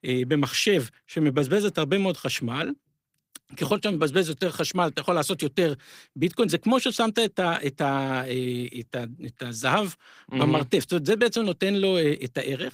במחשב שמבזבזת הרבה מאוד חשמל. ככל שאתה מבזבז יותר חשמל, אתה יכול לעשות יותר ביטקוין. זה כמו ששמת את, ה, את, ה, את, ה, את, ה, את הזהב mm-hmm. במרתף. זאת אומרת, זה בעצם נותן לו את